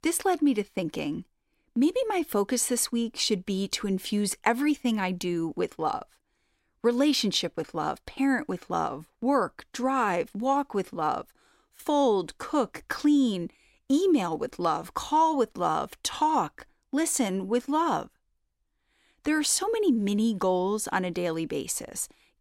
This led me to thinking maybe my focus this week should be to infuse everything I do with love relationship with love, parent with love, work, drive, walk with love fold cook clean email with love call with love talk listen with love there are so many mini goals on a daily basis